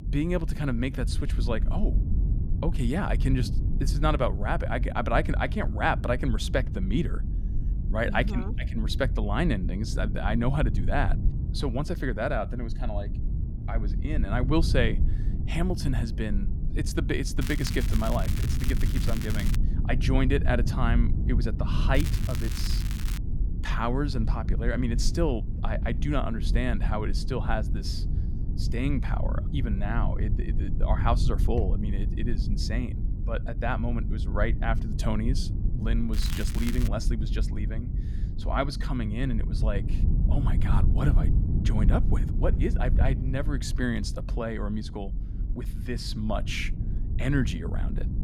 Being able to kind of make that switch was like, oh, okay, yeah, I can just. This is not about rap. I can, I, but I can. I can't rap, but I can respect the meter, right? Mm-hmm. I can. I can respect the line endings. I, I know how to do that. So once I figured that out, then it was kind of like, I was in. And I will say, Hamilton has been. It's the. It's the biggest gift of my life. It's the gift that keeps on giving. I joined it at a time it was at the height of its powers and popularity. I mean, it's still. I. I do not understand how it is, still has this. Staying power, even now, it, it, it, our houses are full. I mean, it, it is insane. But at that moment, it was right after the Tonys. Lynn was just leaving. Leslie was just leaving, so I was coming in, and it was like, oh my god, what have I joined up with? What is? I I'd never experienced a play or a musical with this much energy around it.